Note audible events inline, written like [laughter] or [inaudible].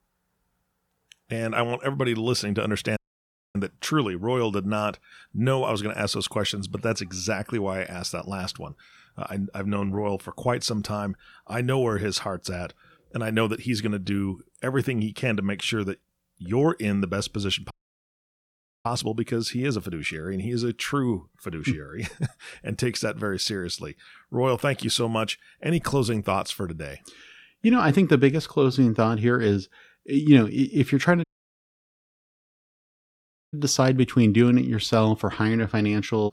And I want everybody listening to understand that truly, Royal did not know I was going to ask those questions, but that's exactly why I asked that last one. Uh, I, I've known Royal for quite some time. I know where his heart's at. And I know that he's going to do everything he can to make sure that you're in the best position possible because he is a fiduciary and he is a true fiduciary [laughs] and takes that very seriously. Royal, thank you so much. Any closing thoughts for today? You know, I think the biggest closing thought here is. You know, if you're trying to decide between doing it yourself or hiring a financial